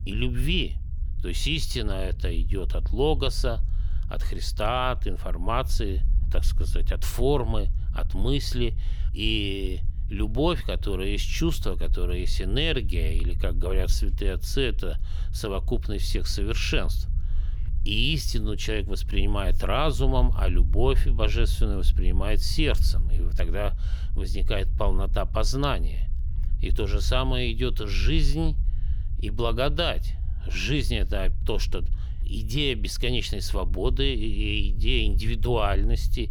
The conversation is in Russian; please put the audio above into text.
и любви. То есть истина это идет от логоса, от Христа, от информации, так сказать, от формы, от мысли. И любовь, которая есть чувство, которая есть энергия, или, как говорят святые отцы, это совокупность всех совершенств. И истину человек воспринимает разумом, а любовь божественную воспринимает сердцем. И тогда возникает полнота познания. И то же самое идет жизнь и благодать. Жизнь это то, что идея бесконечной свободы и идея индивидуальности,